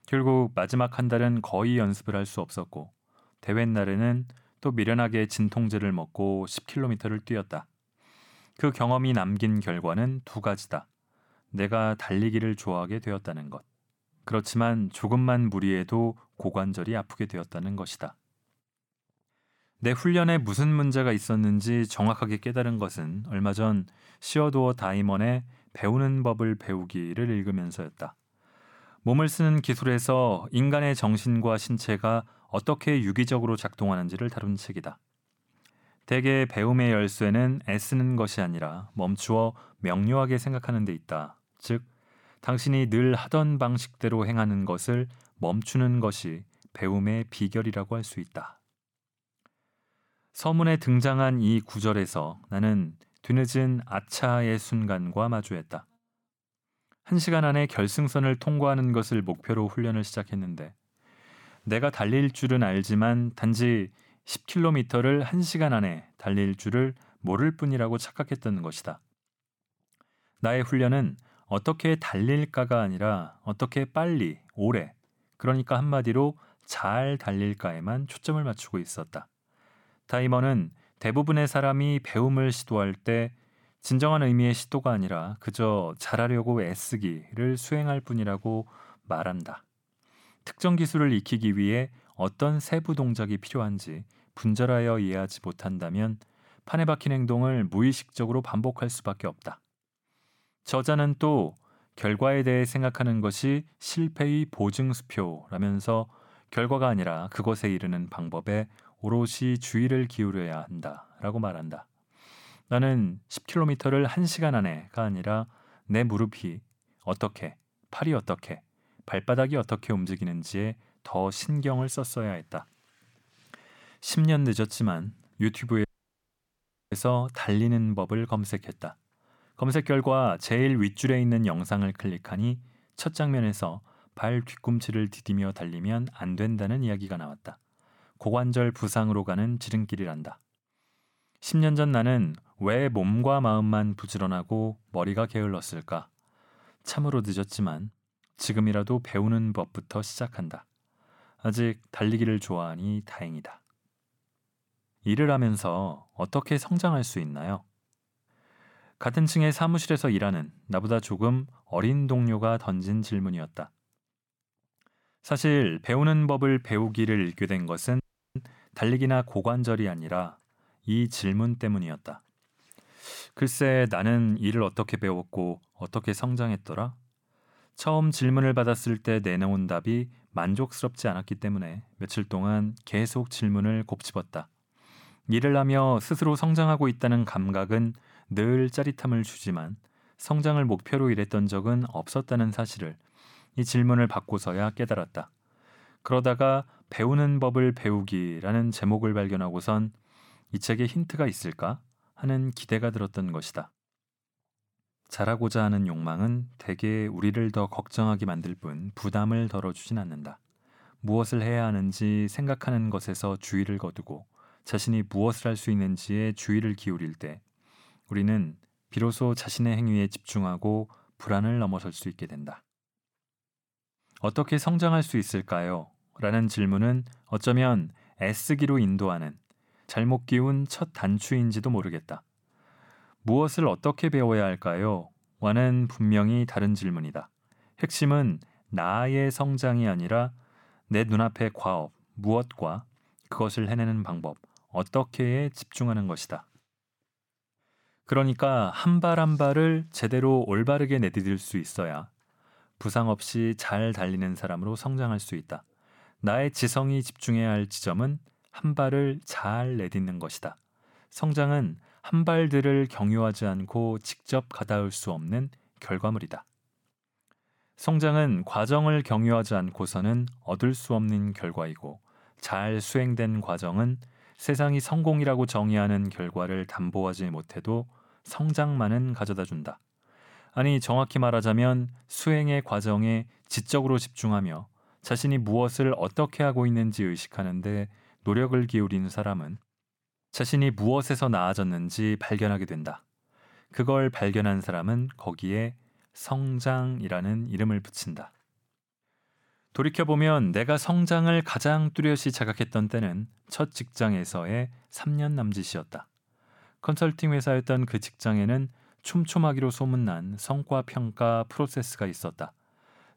결국 마지막 한 달은 거의 연습을 할수 없었고, 대회 날에는 또 미련하게 진통제를 먹고 10km를 뛰었다. 그 경험이 남긴 결과는 두 가지다. 내가 달리기를 좋아하게 되었다는 것. 그렇지만 조금만 무리해도 고관절이 아프게 되었다는 것이다. 내 훈련에 무슨 문제가 있었는지 정확하게 깨달은 것은 얼마 전 시어도어 다이먼의 배우는 법을 배우기를 읽으면서였다. 몸을 쓰는 기술에서 인간의 정신과 신체가 어떻게 유기적으로 작동하는지를 다룬 책이다. 대개 배움의 열쇠는 애쓰는 것이 아니라 멈추어 명료하게 생각하는 데 있다. 즉 당신이 늘 하던 방식대로 행하는 것을 멈추는 것이 배움의 비결이라고 할수 있다. 서문에 등장한 이 구절에서 나는 뒤늦은 아차의 순간과 마주했다. 한 시간 안에 결승선을 통과하는 것을 목표로 훈련을 시작했는데 내가 달릴 줄은 알지만 단지 10km를 한 시간 안에 달릴 줄을 모를 뿐이라고 착각했던 것이다. 나의 훈련은 어떻게 달릴까가 아니라 어떻게 빨리, 오래, 그러니까 한마디로 잘 달릴까에만 초점을 맞추고 있었다. 다이머는 대부분의 사람이 배움을 시도할 때 진정한 의미의 시도가 아니라 그저 잘하려고 애쓰기를 수행할 뿐이라고 말한다. 특정 기술을 익히기 위해 어떤 세부 동작이 필요한지 분절하여 이해하지 못한다면 판에 박힌 행동을 무의식적으로 반복할 수밖에 없다. 저자는 또 결과에 대해 생각하는 것이 실패의 보증 수표라면서 결과가 아니라 그것에 이르는 방법에 오롯이 주의를 기울여야 한다 라고 말한다. 나는 10km를 1시간 안에가 아니라 내 무릎이 어떻게, 팔이 어떻게, 발바닥이 어떻게 움직이는지에 더 신경을 썼어야 했다. 10년 늦었지만 유튜브에서 달리는 법을 검색했다. 검색 결과 제일 윗줄에 있는 영상을 클릭하니 첫 장면에서 발 뒤꿈치를 디디며 달리면 안 된다는 이야기가 나왔다. 고관절 부상으로 가는 지름길이란다. 10년 전 나는 왜 몸과 마음만 부지런하고 머리가 게을렀을까? 참으로 늦었지만 지금이라도 배우는 법부터 시작한다. 아직 달리기를 좋아하니 다행이다. 일을 하면서 어떻게 성장할 수 있나요? 같은 층의 사무실에서 일하는 나보다 조금 어린 동료가 던진 질문이었다. 사실, 배우는 법을 배우기를 읽게 된 것은 달리기나 고관절이 아니라 이 질문 때문이었다. 글쎄, 나는 일을 어떻게 배웠고 어떻게 성장했더라? 처음 질문을 받았을 때 내놓은 답이 만족스럽지 않았기 때문에 며칠 동안 계속 질문을 곱씹었다 일을 하며 스스로 성장하고 있다는 감각은 늘 짜릿함을 주지만 성장을 목표로 일했던 적은 없었다는 사실을 이 질문을 받고서야 깨달았다. 그러다가 배우는 법을 배우기 라는 제목을 발견하고선 이 책에 힌트가 있을까? 하는 기대가 들었던 것이다. 잘하고자 하는 욕망은 대개 우리를 더 걱정하게 만들 뿐 부담을 덜어주진 않는다. 무엇을 해야 하는지 생각하는 것에서 주의를 거두고 자신이 무엇을 할수 있는지에 주의를 기울일 때 우리는 비로소 자신의 행위에 집중하고 불안을 넘어설 수 있게 된다. 어떻게 성장할 수 있을까요? 라는 질문은 어쩌면 애쓰기로 인도하는 잘못 기운 첫 단추인지도 모르겠다. 무엇을 어떻게 배워야 할까요? 와는 분명히 다른 질문이다. 핵심은 나의 성장이 아니라 내 눈앞의 과업, 무엇과 그것을 해내는 방법, 어떻게에 집중하는 것이다. 그러니까 한발한 한 발을 제대로 올바르게 내딛을 수 있어야 부상 없이 잘 달리는 사람으로 성장할 수 있다. 나의 지성이 집중해야 할 지점은 한 발을 잘 내딛는 것이다. 성장은 한 발들을 경유하지 않고 직접 가다울 수 없는 결과물이다. 성장은 과정을 경유하지 않고서는 얻을 수 없는 결과이고 잘 수행된 과정은 세상이 성공이라고 정의하는 결과를 담보하지 못해도 성장만은 가져다 준다. 아니, 정확히 말하자면 수행의 과정에 지적으로 집중하며 자신이 무엇을 어떻게 하고 있는지 의식하는데 노력을 기울인 사람은 자신이 무엇에서 나아졌는지 발견하게 된다. 그걸 발견한 사람은 거기에 성장이라는 이름을 붙인다. 돌이켜보면 내가 성장을 가장 뚜렷히 자각했던 때는 첫 직장에서의 3년 남짓이었다. 컨설팅 회사였던 그 직장에는 촘촘하기로 소문난 성과 평가 프로세스가 있었다.